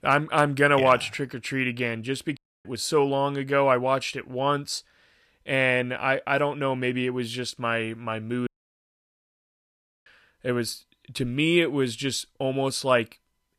I'm I'm gonna yeah. watch Trick or Treat again just because it was so long ago. I watched it once. And I, I don't know, maybe it was just my my mood it was to me, it was just almost like